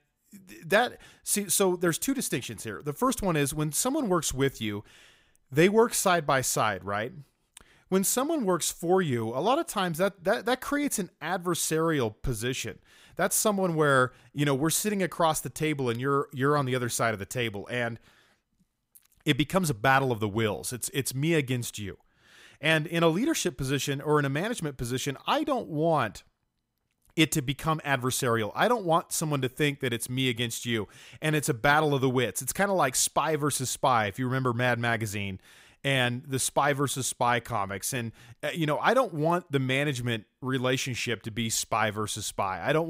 that see so there's two distinctions here the first one is when someone works with you they work side by side right when someone works for you a lot of times that that, that creates an adversarial position that's someone where you know we're sitting across the table and you're you're on the other side of the table and it becomes a battle of the wills it's it's me against you and in a leadership position or in a management position i don't want it to become adversarial i don't want someone to think that it's me against you and it's a battle of the wits it's kind of like spy versus spy if you remember mad magazine and the spy versus spy comics and you know i don't want the management relationship to be spy versus spy i